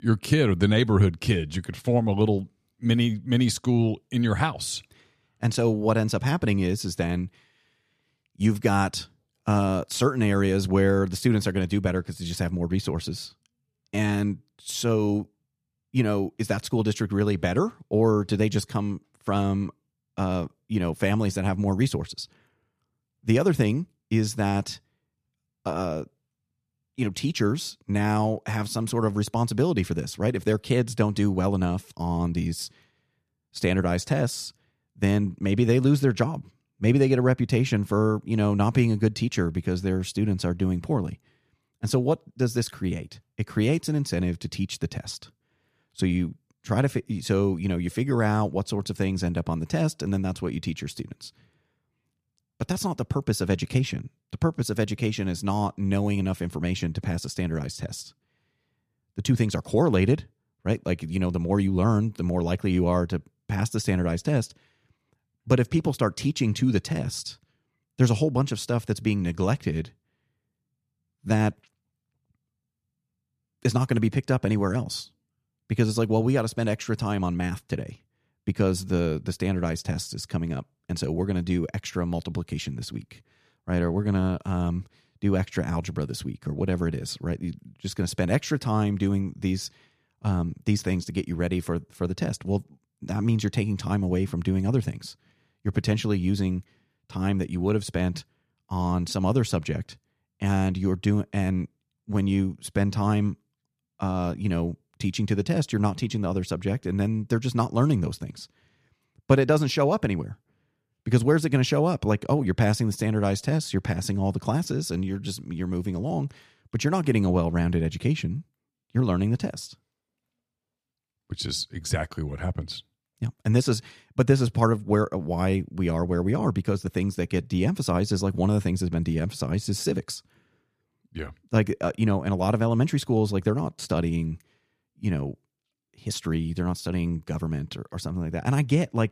your kid or the neighborhood kids. You could form a little mini mini school in your house and so what ends up happening is is then you've got uh certain areas where the students are going to do better because they just have more resources and so you know is that school district really better, or do they just come from? Uh, you know, families that have more resources. The other thing is that, uh, you know, teachers now have some sort of responsibility for this, right? If their kids don't do well enough on these standardized tests, then maybe they lose their job. Maybe they get a reputation for, you know, not being a good teacher because their students are doing poorly. And so what does this create? It creates an incentive to teach the test. So you, Try to so you know you figure out what sorts of things end up on the test, and then that's what you teach your students. But that's not the purpose of education. The purpose of education is not knowing enough information to pass a standardized test. The two things are correlated, right? Like you know the more you learn, the more likely you are to pass the standardized test. But if people start teaching to the test, there's a whole bunch of stuff that's being neglected that is not going to be picked up anywhere else because it's like well we got to spend extra time on math today because the, the standardized test is coming up and so we're going to do extra multiplication this week right or we're going to um, do extra algebra this week or whatever it is right You're just going to spend extra time doing these um, these things to get you ready for for the test well that means you're taking time away from doing other things you're potentially using time that you would have spent on some other subject and you're doing and when you spend time uh, you know teaching to the test you're not teaching the other subject and then they're just not learning those things but it doesn't show up anywhere because where's it going to show up like oh you're passing the standardized tests you're passing all the classes and you're just you're moving along but you're not getting a well-rounded education you're learning the test which is exactly what happens yeah and this is but this is part of where why we are where we are because the things that get de-emphasized is like one of the things that's been de-emphasized is civics yeah like uh, you know in a lot of elementary schools like they're not studying you know, history. They're not studying government or or something like that. And I get